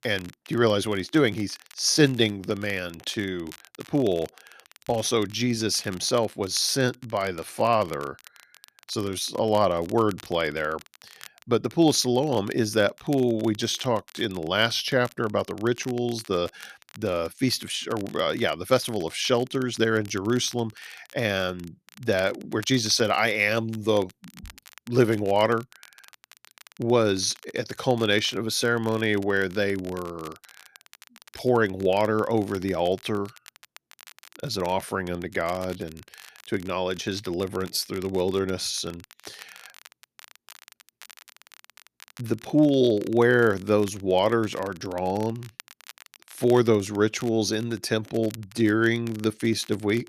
And do you realize what he's doing? He's sending the man to the pool. Also, Jesus himself was sent by the Father. So there's a lot of wordplay there. But the Pool of Siloam is that pool we just talked in the last chapter about the rituals, the the feast of uh, yeah, the festival of shelters there in Jerusalem, and that where Jesus said, "I am the living water," was at the culmination of a ceremony where they were pouring water over the altar as an offering unto God and to acknowledge His deliverance through the wilderness and. the pool where those waters are drawn for those rituals in the temple during the feast of